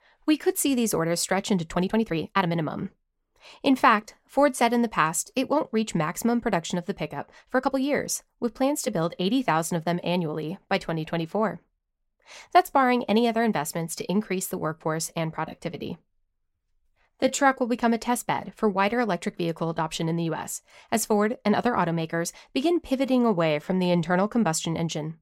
We could see these orders stretch into 2023 at a minimum. In fact, Ford said in the past it won't reach maximum production of the pickup for a couple years, with plans to build 80,000 of them annually by 2024. That's barring any other investments to increase the workforce and productivity. The truck will become a testbed for wider electric vehicle adoption in the US as Ford and other automakers begin pivoting away from the internal combustion engine.